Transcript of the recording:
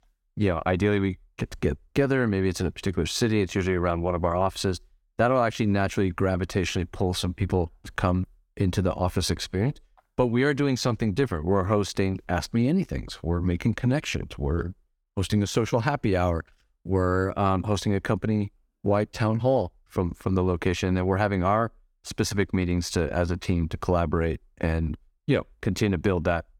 you know, ideally we get together, maybe it's in a particular city, it's usually around one of our offices, that'll actually naturally gravitationally pull some people to come into the office experience. But we are doing something different. We're hosting Ask Me Anythings. We're making connections. We're hosting a social happy hour. We're um, hosting a company wide town hall from from the location, and we're having our specific meetings to, as a team to collaborate and you know continue to build that,